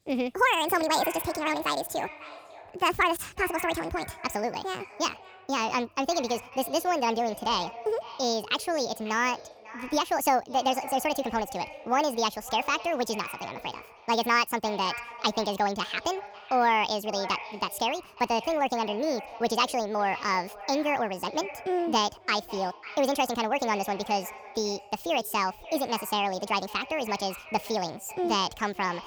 mm-hmm. horror in so many ways is just taking our own anxieties to the farthest possible storytelling point absolutely yeah yeah yeah I, I'm I'm thinking because this this one that I'm doing today mm-hmm. is actually it's not the, the actual so the, there's there's sort of two components to it one is the actual scare factor which is not something i'm afraid of like it's not something that i think is going to happen or is really that that scary but the thing lurking underneath which is actually more of anger or resentment mm. that i feel it was interesting kind of working on this one because the the fear itself isn't necessarily the driving factor as much as the feelings mm-hmm. that come from,